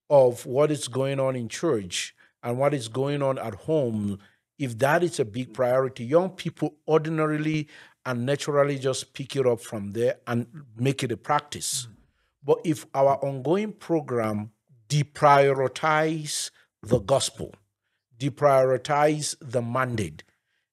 of what is going on in church and what is going on at home if that is a big priority young people ordinarily and naturally just pick it up from there and make it a practice mm. but if our ongoing program deprioritize the gospel deprioritize the mandate